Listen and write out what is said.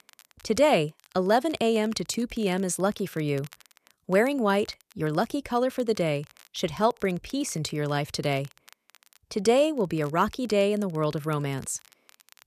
Today, 11 a.m. to 2 p.m., is lucky for you. Wearing white, your lucky color for the day, should help bring peace into your life today. Today will be a rocky day in the world of romance.